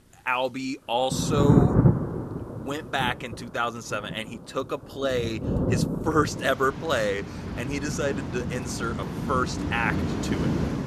Albie also went back in 2007 and he took a play, his first ever play, and he decided to insert a first act to it.